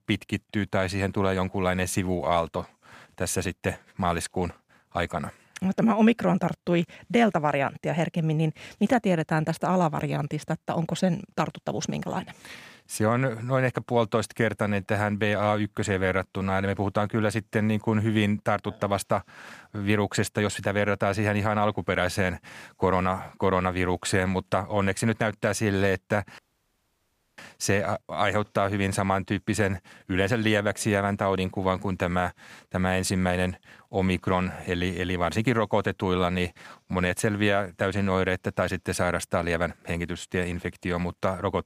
pitkittyy tai siihen tulee jonkunlainen sivuaalto tässä sitten maaliskuun aikana. Mutta tämä Omikron tarttui Delta-varianttia herkemmin, niin mitä tiedetään tästä alavariantista, että onko sen tartuttavuus minkälainen? Se on noin ehkä puolitoista kertainen tähän ba 1 verrattuna, eli me puhutaan kyllä sitten niin kuin hyvin tartuttavasta viruksesta, jos sitä verrataan siihen ihan alkuperäiseen korona, koronavirukseen, mutta onneksi nyt näyttää sille, että se aiheuttaa hyvin samantyyppisen yleisen lieväksi jäävän kuvan kuin tämä, tämä ensimmäinen omikron, eli, eli varsinkin rokotetuilla, niin monet selviää täysin oireita tai sitten sairastaa lievän infektion, mutta